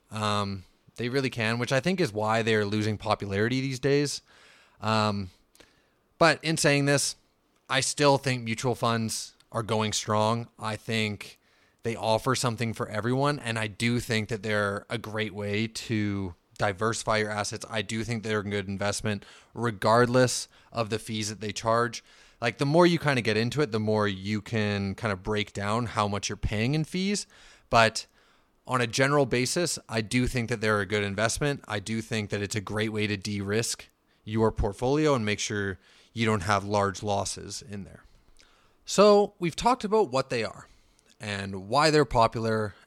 Um, they really can, which I think is why they're losing popularity these days. Um, but in saying this, I still think mutual funds are going strong. I think they offer something for everyone. And I do think that they're a great way to diversify your assets. I do think they're a good investment, regardless of the fees that they charge. Like, the more you kind of get into it, the more you can kind of break down how much you're paying in fees. But on a general basis, I do think that they're a good investment. I do think that it's a great way to de risk your portfolio and make sure you don't have large losses in there. So, we've talked about what they are and why they're popular,